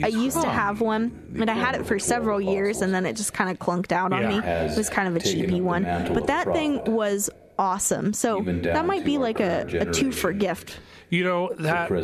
I used huh. to have one and I had it for several years and then it just kind of clunked out yeah. on me. It was kind of a cheapy one, but that thing was awesome. So, that might be like a, a two for gift. You know, that